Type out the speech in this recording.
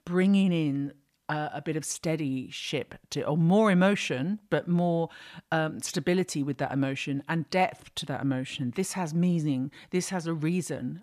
bringing in a, a bit of steady ship to, or more emotion, but more um, stability with that emotion and depth to that emotion. This has meaning. This has a reason.